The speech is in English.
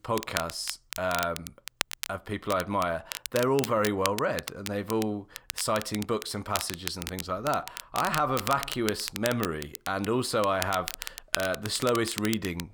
podcasts um of people i admire. they're all very well read and they've all citing books and passages and things like that. i have a vacuous memory and also i have uh, the slowest reading